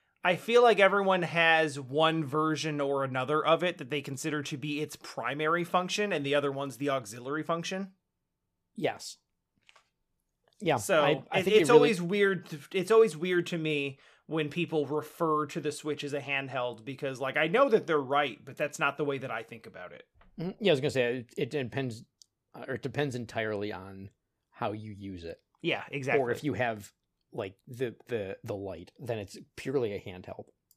i feel like everyone has one version or another of it that they consider to be its primary function and the other one's the auxiliary function yes yeah so i, I think it, it's it really... always weird to, it's always weird to me when people refer to the switch as a handheld because like i know that they're right but that's not the way that i think about it mm-hmm. yeah i was gonna say it, it depends or it depends entirely on how you use it yeah exactly or if you have like the, the, the light, then it's purely a handheld,